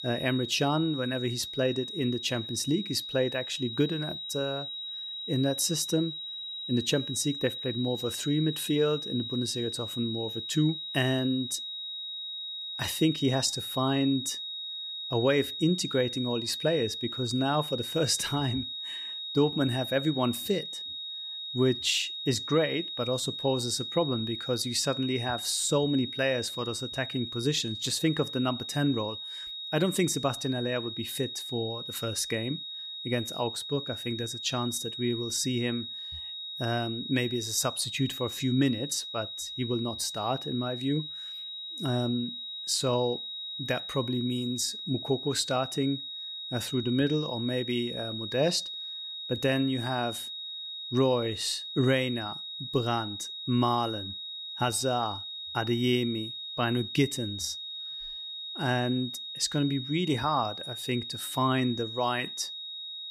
Uh, Emre Chan, whenever he's played it in the Champions League, he's played actually good in that, uh, in that system. In the Champions League, they've played more of a three midfield. In the Bundesliga, it's often more of a two. And I think he has to find a way of integrating all these players because now for the first time, Dortmund have everyone fit. Which is great, but also poses a problem because you suddenly have so many players for those attacking positions. Just think of the number ten role. I don't think Sebastian Allaire would be fit for the first game against Augsburg. I think there's a chance that we will see him um, maybe as a substitute for a few minutes, but he will not start in my view. Um, so that probably means Mukoko starting uh, through the middle, or maybe uh, Modest. But then you have. Royce, Reina, Brandt, Marlen, Hazard, Adeyemi, Pijnut Gittens, and it's going to be really hard, I think, to find the right